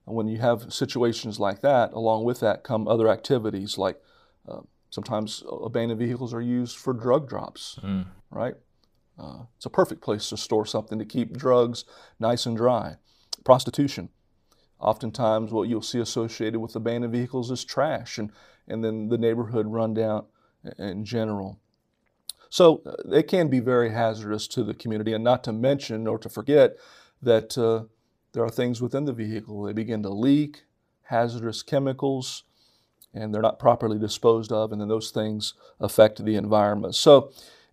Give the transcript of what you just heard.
when you have situations like that along with that come other activities like uh, Sometimes abandoned vehicles are used for drug drops, mm. right? Uh, it's a perfect place to store something to keep drugs nice and dry. Prostitution. Oftentimes, what you'll see associated with abandoned vehicles is trash and, and then the neighborhood rundown in, in general. So, uh, they can be very hazardous to the community, and not to mention or to forget that uh, there are things within the vehicle. They begin to leak, hazardous chemicals. And they're not properly disposed of, and then those things affect the environment. So,